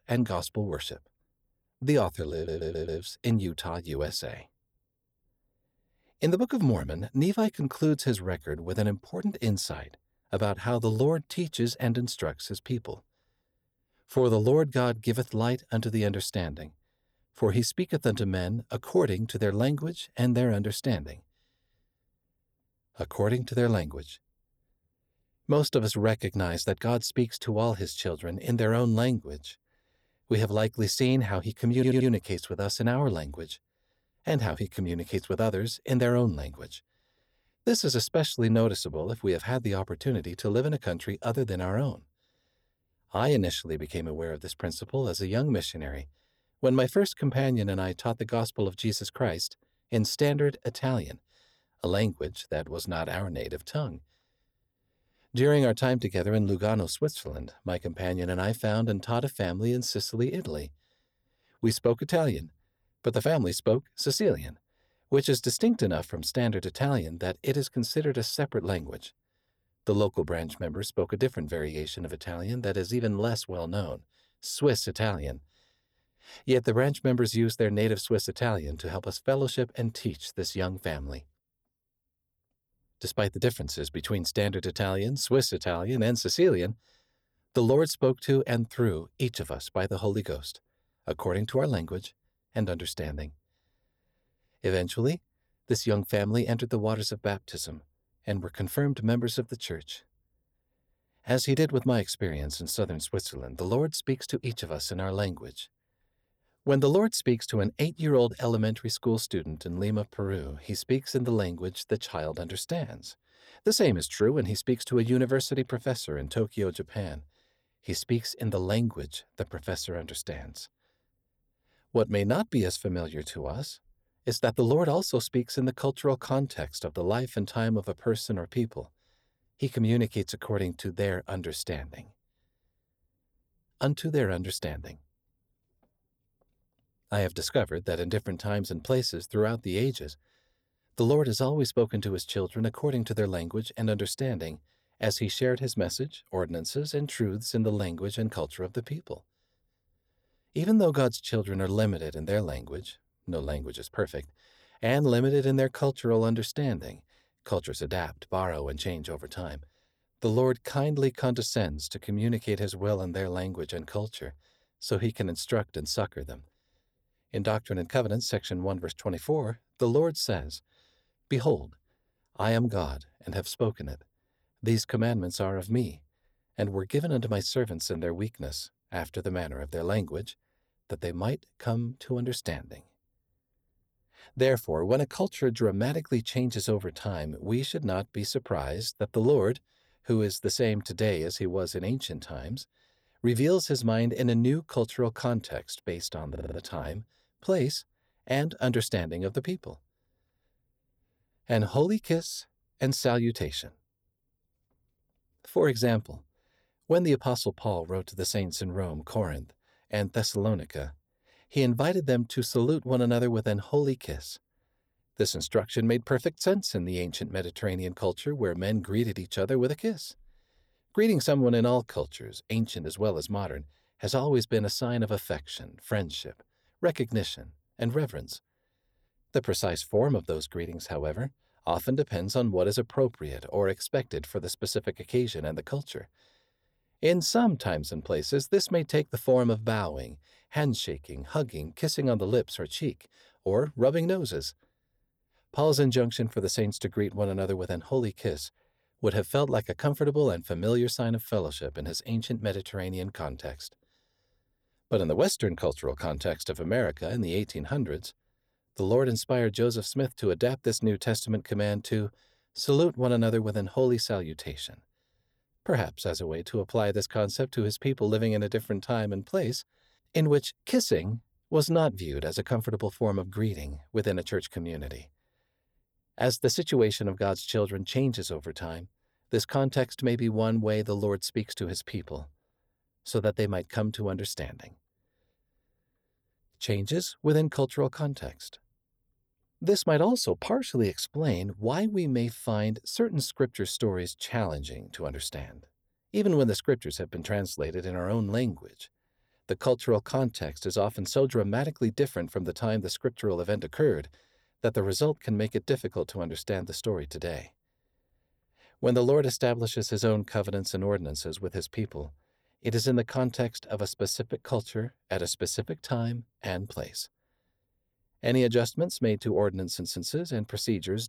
and gospel worship. The author lives in Utah, USA. In the Book of Mormon, Nevi concludes his record with an important insight about how the Lord teaches and instructs His people. For the Lord God giveth light unto the understanding, for he speaketh unto men according to their language and their understanding. According to their language. Most of us recognize that God speaks to all his children in their own language. We have likely seen how he communicates with us in our language, and how he communicates with others in their own language. This is especially noticeable if we have had the opportunity to live in a country other than our own. I initially became aware of this principle as a young missionary when my first companion and I taught the Gospel of Jesus Christ in standard Italian, a language that was not our native tongue. During our time together in Lugano, Switzerland, my companion and I found and taught a family in Sicily, Italy. We spoke Italian, but the family spoke Sicilian, which is distinct enough from standard Italian that it is considered a separate language. The local branch members spoke a different variation of Italian that is even less well known Swiss Italian. Yet the branch members used their native Swiss Italian to help us fellowship and teach this young family. Despite the differences between standard Italian, Swiss Italian, and Sicilian, the Lord spoke to and through each of us by the Holy Ghost, according to our language and understanding. Eventually, this young family entered the waters of baptism and were confirmed members of the church as he did with my experience in southern switzerland the lord speaks to each of us in our language when the lord speaks to an 8-year-old elementary school student in lima peru he speaks in the language the child understands the same is true when he speaks to a university professor in tokyo japan he speaks in the language the professor understands what may not be as familiar to us is that the Lord also speaks in the cultural context of the life and time of a person or people? He communicates according to their understanding. Unto their understanding. I have discovered that in different times and places throughout the ages, the Lord has always spoken to his children according to their language and understanding as he shared his message, ordinances, and truths in the language and culture of the people. Even though God's children are limited in their language, No language is perfect, and limited in their cultural understanding, cultures adapt, borrow, and change over time. The Lord kindly condescends to communicate His will in their language and culture, so He can instruct and succor them. In Doctrine and Covenants, Section 1, verse 24, the Lord says, Behold, I am God, and have spoken it. These commandments are of me, and were given unto my servants in their weakness, after the manner of their language, that they might come to understanding. Therefore, when a culture dramatically changes over time, we should not be surprised that the Lord, who is the same today as He was in ancient times, reveals His mind in a new cultural context based on the time, place, and understanding of the people. An holy kiss and salutation. For example, when the Apostle Paul wrote to the saints in Rome, Corinth, and Thessalonica, he invited them to salute one another with an holy kiss. This instruction made perfect sense in the ancient Mediterranean culture where men greeted each other with a kiss. Greeting someone in all cultures, ancient as well as modern, has always been a sign of affection, friendship, recognition, and reverence. The precise form of those greetings, however, often depends on what is appropriate or expected for the specific occasion and the culture. In some times and places, this may take the form of bowing, handshaking, hugging, kissing on the lips or cheek, or rubbing noses. Paul's injunction for the saints to greet one another with an holy kiss would have felt like a comfortable and familiar sign of fellowship in his ancient Mediterranean context. But in the Western cultural context of America in the 1800s, the Lord inspired Joseph Smith to adapt this New Testament command to salute one another with an holy salutation. Perhaps as a way to apply this concept to his people living in a different time and place, in which kissing was not viewed as a comfortable form of greeting within a church community. As the situation of God's children changes over time, this context may be one way the Lord speaks to his people so that they might come to understanding. Changes within cultural context. This might also partially explain why we may find certain scripture stories challenging to understand. Even when the scriptures have been translated in our own language, the cultural context is often so dramatically different from the time the scriptural event occurred that the result can make it difficult to understand the story today. When the Lord establishes his own covenants and ordinances with his people, it is in the context of a specific culture at a specific time and place. Any adjustments made to ordinances and procedures